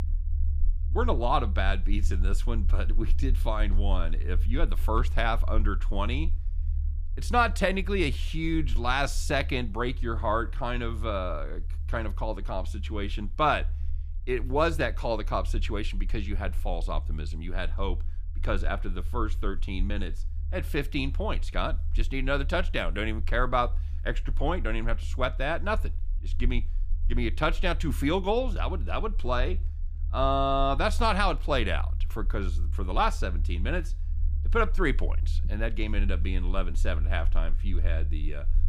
weren't a lot of bad beats in this one, but we did find one. If you had the first half under twenty, it's not technically a huge last second break your heart kind of uh, kind of call the comp situation, but it was that call the cop situation because you had false optimism you had hope because after the first 13 minutes at 15 points Scott just need another touchdown don't even care about extra point don't even have to sweat that nothing just give me give me a touchdown two field goals that would that would play uh, that's not how it played out for because for the last 17 minutes they put up three points and that game ended up being 11-7 at halftime if you had the uh,